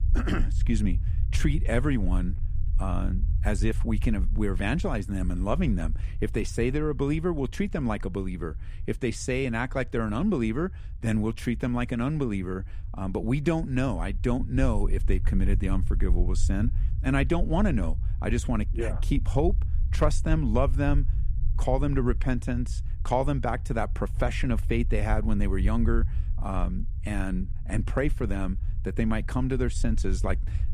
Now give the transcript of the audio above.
excuse me treat everyone uh, as if we can we're evangelizing them and loving them if they say they're a believer we'll treat them like a believer if they say and act like they're an unbeliever then we'll treat them like an unbeliever um, but we don't know i don't know if they've committed the unforgivable sin and i don't want to know i just want to yeah. c- keep hope trust them love them call them to repentance call them back to that profession of faith they had when they were younger um, and and pray for them that they might come to their senses like